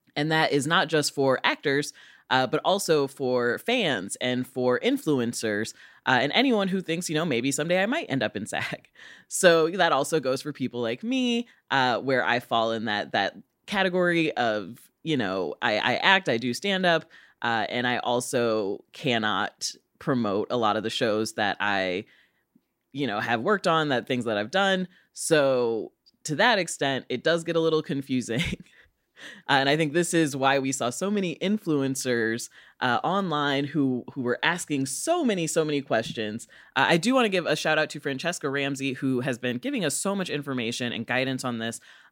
And that is not just for actors, uh, but also for fans and for influencers. Uh, and anyone who thinks, you know, maybe someday I might end up in SAG, so that also goes for people like me, uh, where I fall in that that category of, you know, I, I act, I do stand up, uh, and I also cannot promote a lot of the shows that I, you know, have worked on, that things that I've done. So to that extent, it does get a little confusing. Uh, and I think this is why we saw so many influencers uh, online who who were asking so many so many questions. Uh, I do want to give a shout out to Francesca Ramsey who has been giving us so much information and guidance on this